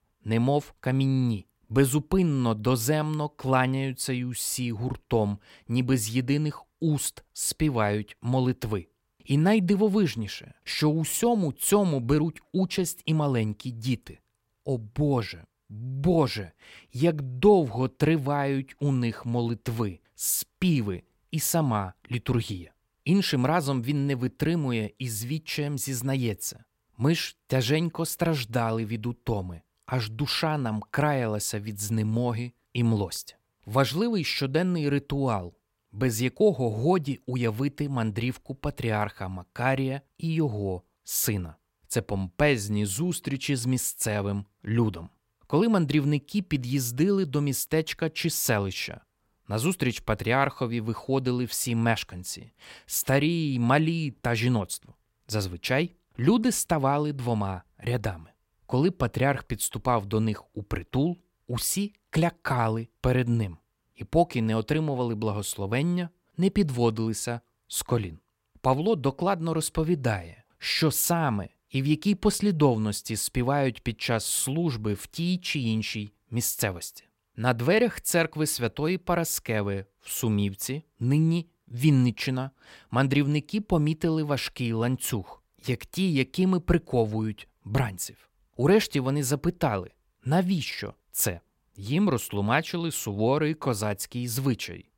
немов камінні, безупинно доземно кланяються й усі гуртом, ніби з єдиних уст співають молитви. І найдивовижніше, що усьому цьому беруть участь і маленькі діти. О Боже, Боже, як довго тривають у них молитви, співи і сама літургія! Іншим разом він не витримує і звідчаєм зізнається: ми ж тяженько страждали від утоми, аж душа нам краялася від знемоги і млості. Важливий щоденний ритуал. Без якого годі уявити мандрівку патріарха Макарія і його сина. Це помпезні зустрічі з місцевим людом. Коли мандрівники під'їздили до містечка чи селища на зустріч патріархові, виходили всі мешканці, старі малі та жіноцтво. Зазвичай люди ставали двома рядами. Коли патріарх підступав до них у притул, усі клякали перед ним. І поки не отримували благословення, не підводилися з колін. Павло докладно розповідає, що саме і в якій послідовності співають під час служби в тій чи іншій місцевості. На дверях церкви святої Параскеви в Сумівці, нині Вінниччина, мандрівники помітили важкий ланцюг, як ті, якими приковують бранців. Урешті вони запитали, навіщо це? Їм розтлумачили суворий козацький звичай,